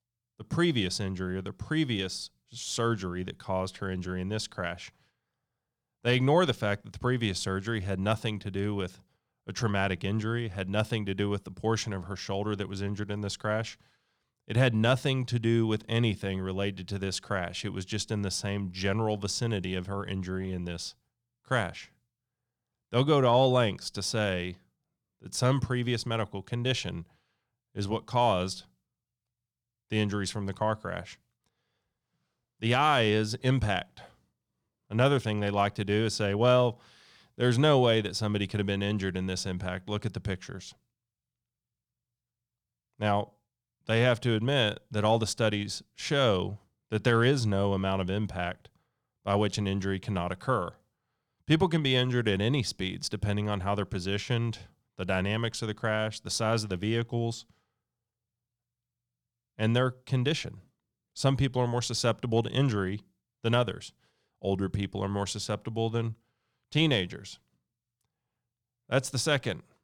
the previous injury or the previous surgery that caused her injury in this crash. They ignore the fact that the previous surgery had nothing to do with a traumatic injury, had nothing to do with the portion of her shoulder that was injured in this crash. It had nothing to do with anything related to this crash. It was just in the same general vicinity of her injury in this crash. They'll go to all lengths to say, that some previous medical condition is what caused the injuries from the car crash. The I is impact. Another thing they like to do is say, well, there's no way that somebody could have been injured in this impact. Look at the pictures. Now, they have to admit that all the studies show that there is no amount of impact by which an injury cannot occur. People can be injured at any speeds depending on how they're positioned. The dynamics of the crash, the size of the vehicles, and their condition. Some people are more susceptible to injury than others. Older people are more susceptible than teenagers. That's the second